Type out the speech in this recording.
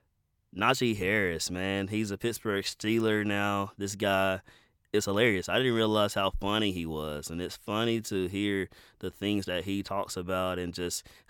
Najee Harris, man. He's a Pittsburgh Steeler now. This guy is hilarious. I didn't realize how funny he was. And it's funny to hear the things that he talks about and just